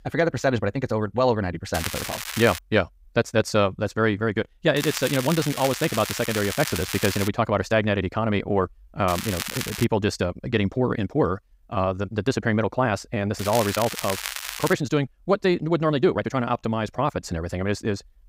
I forgot the percentage, but I think it's over well over ninety percent, if I recall. Yeah, yeah, that's that's uh, that's very very good. Yeah, it, it's uh, you know one doesn't always think about the secondary effects of this because you know we talk about a stagnated economy or um, you know people just uh, getting poorer and poorer, uh, the the disappearing middle class, and this is all a result of corporations doing. What they would normally do, right? They're trying to optimize profits and everything. I mean, there's